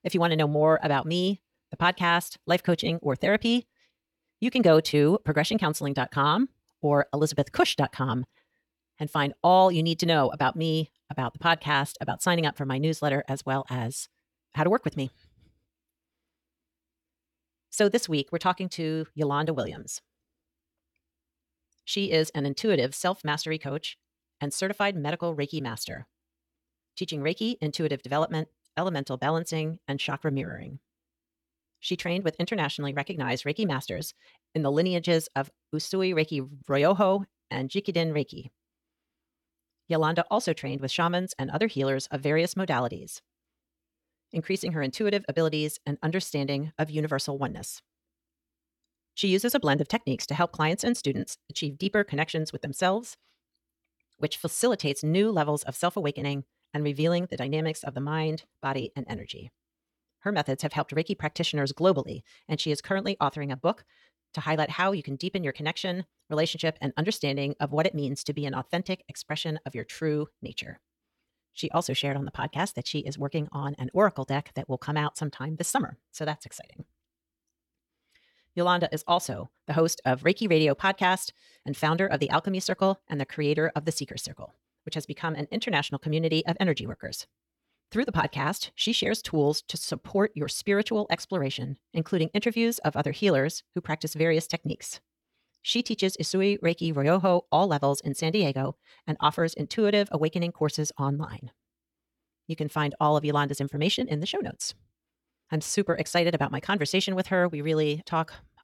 If you want to know more about me, the podcast, life coaching, or therapy, you can go to progressioncounseling.com or elizabethcush.com and find all you need to know about me. About the podcast, about signing up for my newsletter, as well as how to work with me. So, this week we're talking to Yolanda Williams. She is an intuitive self mastery coach and certified medical Reiki master, teaching Reiki, intuitive development, elemental balancing, and chakra mirroring. She trained with internationally recognized Reiki masters in the lineages of Usui Reiki Royoho and Jikiden Reiki. Yolanda also trained with shamans and other healers of various modalities, increasing her intuitive abilities and understanding of universal oneness. She uses a blend of techniques to help clients and students. Achieve deeper connections with themselves, which facilitates new levels of self awakening and revealing the dynamics of the mind, body, and energy. Her methods have helped Reiki practitioners globally, and she is currently authoring a book to highlight how you can deepen your connection, relationship, and understanding of what it means to be an authentic expression of your true nature. She also shared on the podcast that she is working on an oracle deck that will come out sometime this summer. So that's exciting. Yolanda is also the host of Reiki Radio Podcast and founder of the Alchemy Circle and the creator of the Seeker Circle, which has become an international community of energy workers. Through the podcast, she shares tools to support your spiritual exploration, including interviews of other healers who practice various techniques. She teaches Isui Reiki Royoho all levels in San Diego and offers intuitive awakening courses online. You can find all of Yolanda's information in the show notes. I'm super excited about my conversation with her. We really talk